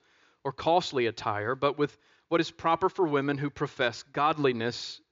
or costly attire, but with what is proper for women who profess godliness